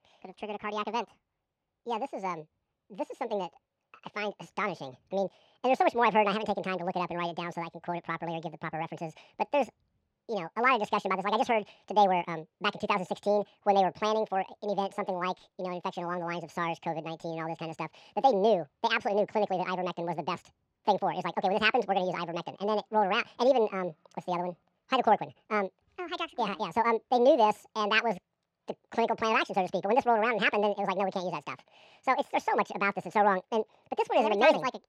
Could have triggered a cardiac event. Yeah, this is um, this is something that I find astonishing. I mean, and there's so much more I've heard, and I haven't taken time to look it up and write it down so that I can quote it properly or give the proper references. But there's you know a lot of discussion about this. Like I just heard today, where um, back in 2016, when they were planning for an event, something like you know an infection along the lines of SARS, COVID-19, and all this kind of stuff, that they knew. They absolutely knew clinically that ivermectin was the best thing for it. It's like, okay, when this happens, we're gonna use ivermectin. And then it rolled around and even um, what's the other one? Hydrochloroquine. Um, oh hydroxychloroquine. Yeah, yeah. So um, they knew this and that was the clinical plan of action, so to speak. But when this rolled around and happened, then it was like, No, we can't use that stuff. So it's there's so much about this that's so wrong. And but this one is amazing. Every time it's like a